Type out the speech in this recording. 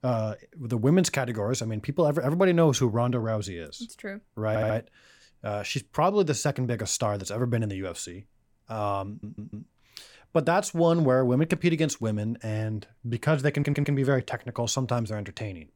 Uh, the women's categories, I mean, people, everybody knows who Ronda Rousey is. That's true. Right? Uh, she's probably the second biggest star that's ever been in the UFC. Um, but that's one where women compete against women, and because they can be very technical, sometimes they're entertaining,